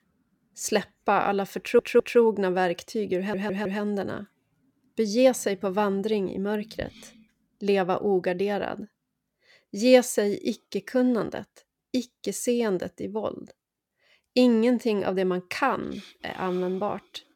släppa alla förtrogna verktyg ur händerna bege sig på vandring i mörkret, leva ogarderad ge sig icke-kunnandet, icke-seendet i våld ingenting av det man kan är användbart